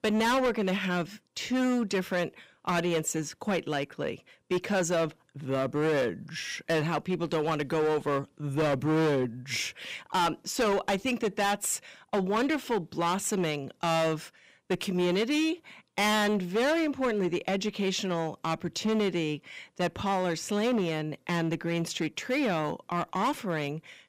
But now we're going to have two different audiences, quite likely, because of the bridge and how people don't want to go over the bridge. Um, so I think that that's a wonderful blossoming of the community and, very importantly, the educational opportunity that Paul Erslanian and the Green Street Trio are offering.